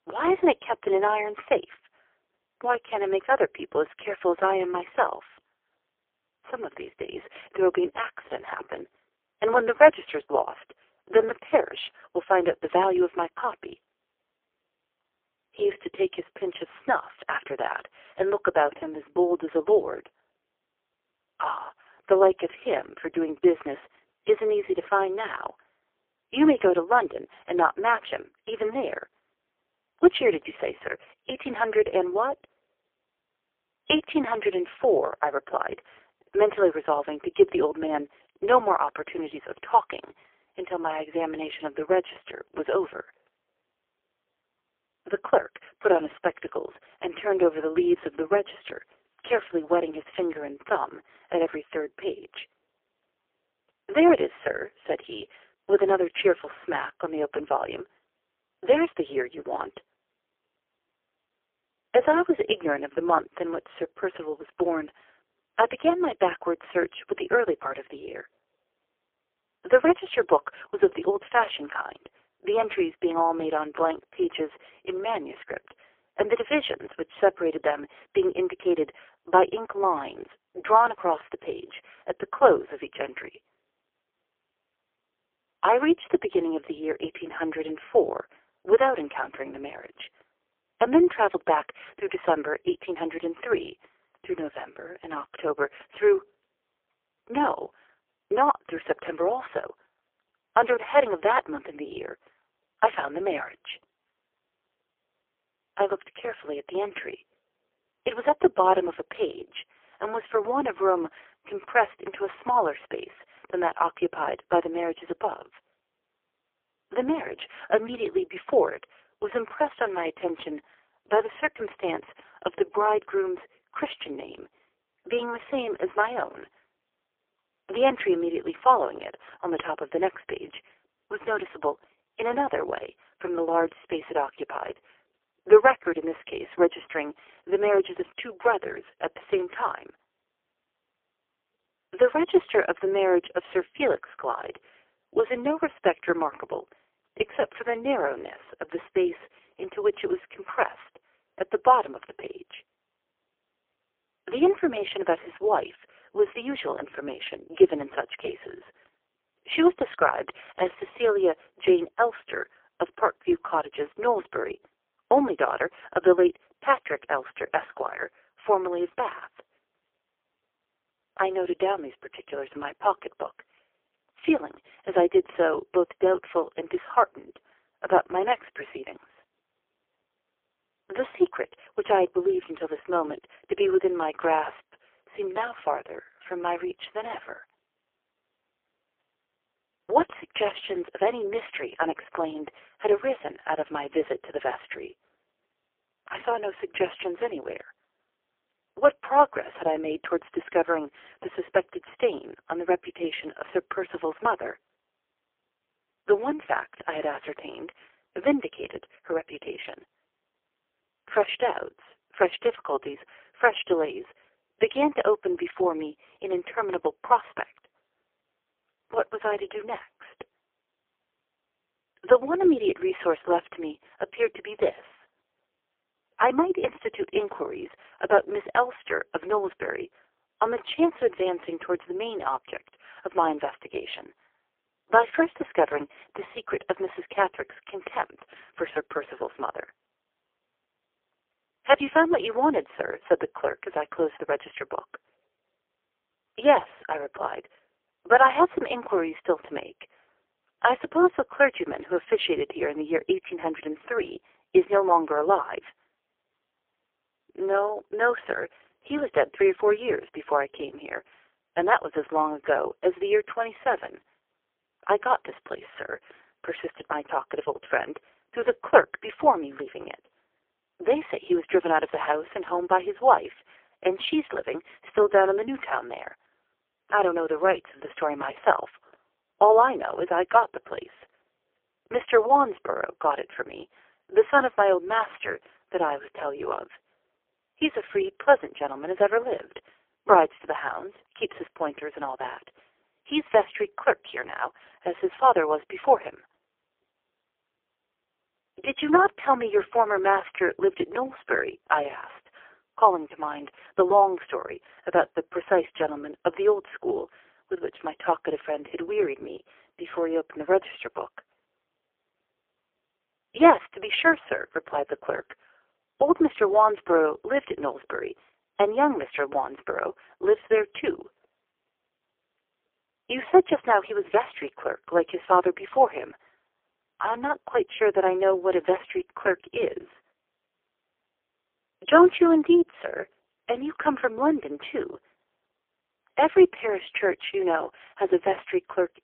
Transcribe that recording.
why isn't it kept in an iron safe? why can't i make other people as careful as i am myself some of these days there will be an accident happen and when the register's lost then the parish will find out the value of my copy. he used to take his pinch of snuff after that and look about him as bold as a lord ah the like of him for doing business isn't easy to find now you may go to london and not match him even there which year did you say sir eighteen hundred and what. 1804 i replied mentally resolving to give the old man no more opportunities of talking until my examination of the register was over the clerk put on his spectacles and turned over the leaves of the register carefully wetting his finger and thumb at every third page there it is sir said he with another cheerful smack on the open volume there's the year you want as I was ignorant of the month in which Sir Percival was born, I began my backward search with the early part of the year. The register book was of the old-fashioned kind, the entries being all made on blank pages in manuscript, and the divisions which separated them being indicated by ink lines drawn across the page at the close of each entry. I reached the beginning of the year eighteen hundred and four without encountering the marriage. And then travelled back through December eighteen hundred and three through November and October through no not through September also, under the heading of that month in the year, I found the marriage. I looked carefully at the entry. It was at the bottom of a page and was for one of room compressed into a smaller space than that occupied by the marriages above. The marriage immediately before it was impressed on my attention by the circumstance of the bridegroom's christian name being the same as my own the entry immediately following it on the top of the next page was noticeable in another way from the large space it occupied the record in this case registering the marriages of two brothers at the same time the register of the marriage of sir felix glyde was in no respect remarkable except for the narrowness of the space into which it was compressed at the bottom of the page. The information about his wife was the usual information given in such cases. She was described as Cecilia Jane Elster, of Parkview Cottages, Knowlesbury, only daughter of the late Patrick Elster, Esquire, formerly of Bath. I noted down these particulars in my pocket book. Feeling, as I did so, both doubtful and disheartened about my next proceedings. The secret which I had believed until this moment to be within my grasp seemed now farther from my reach than ever. What suggestions of any mystery unexplained had arisen out of my visit to the vestry? I saw no suggestions anywhere what progress had i made towards discovering the suspected stain on the reputation of sir percival's mother the one fact i had ascertained vindicated her reputation fresh doubts fresh difficulties fresh delays began to open before me in interminable prospect what was i to do next the one immediate resource left to me appeared to be this i might institute inquiries about miss elster of knowlesbury on the chance of advancing towards the main object of my investigation by first discovering the secret of missus catherick's contempt for sir percival's mother. have you found what you wanted sir said the clerk as i closed the register book yes i replied but i have some inquiries still to make i suppose the clergyman who officiated here in the year eighteen hundred and three is no longer alive. No, no sir. He was dead 3 or 4 years before I came here, and that was as long ago as the year 27. I got this place, sir, persisted my talkative old friend through the clerk before me leaving it. They say he was driven out of the house and home by his wife, and she's living still down in the new town there. I don't know the rights of the story myself. All I know is I got the place. Mr. Wansborough got it for me, the son of my old master that I was tell you of he's a free pleasant gentleman as ever lived rides to the hounds keeps his pointers and all that he's vestry clerk here now as his father was before him did you not tell me your former master lived at knowlesbury i asked calling to mind the long story about the precise gentleman of the old school with which my talkative friend had wearied me before he opened the register book yes to be sure sir replied the clerk. Old mr Wansborough lived at Knowlesbury, and young mr Wansborough lives there too. You said just now he was vestry clerk, like his father before him. I am not quite sure that I know what a vestry clerk is. Don't you indeed, sir, and you come from London too. Every parish church, you know, has a vestry clerk